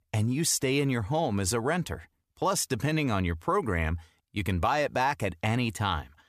and you stay in your home as a renter. Plus, depending on your program, you can buy it back at any time.